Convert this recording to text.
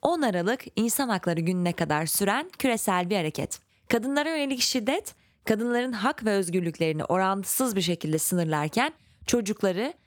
10 Aralık İnsan Hakları Günü'ne kadar süren küresel bir hareket. Kadınlara yönelik şiddet kadınların hak ve özgürlüklerini orantısız bir şekilde sınırlarken çocukları,